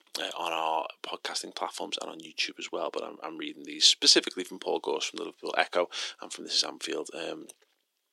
uh, on our podcasting platforms and on YouTube as well. But I'm, I'm reading these specifically from Paul Gorse from the Liverpool Echo and from This Is Anfield. Um,